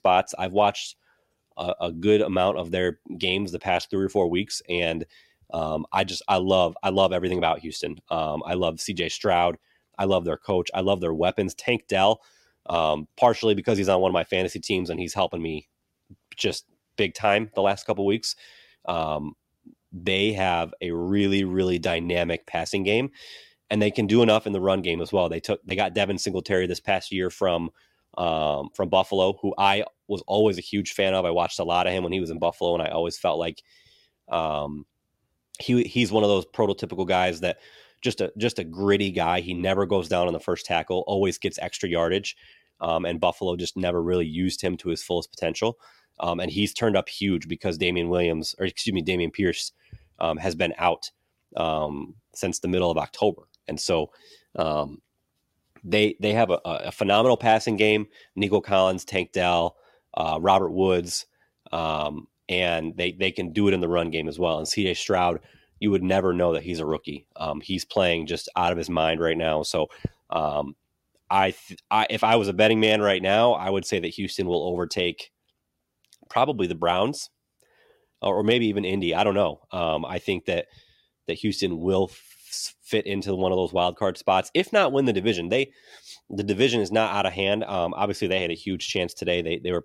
I've watched a, a good amount of their games the past three or four weeks, and um, I just, I love, I love everything about Houston. Um, I love CJ Stroud. I love their coach. I love their weapons. Tank Dell, um, partially because he's on one of my fantasy teams and he's helping me just big time the last couple weeks. Um, they have a really, really dynamic passing game and they can do enough in the run game as well. They took they got Devin Singletary this past year from um, from Buffalo, who I was always a huge fan of. I watched a lot of him when he was in Buffalo and I always felt like um he he's one of those prototypical guys that just a just a gritty guy. He never goes down on the first tackle, always gets extra yardage. Um, and Buffalo just never really used him to his fullest potential. Um, and he's turned up huge because Damian Williams or excuse me, Damian Pierce um, has been out um, since the middle of October. And so, um, they they have a, a phenomenal passing game. Nico Collins, Tank Dell, uh, Robert Woods, um, and they, they can do it in the run game as well. And C.J. Stroud, you would never know that he's a rookie. Um, he's playing just out of his mind right now. So, um, I, th- I if I was a betting man right now, I would say that Houston will overtake probably the Browns, or maybe even Indy. I don't know. Um, I think that that Houston will. F- Fit into one of those wild card spots, if not win the division. They, the division is not out of hand. Um, obviously, they had a huge chance today. They they were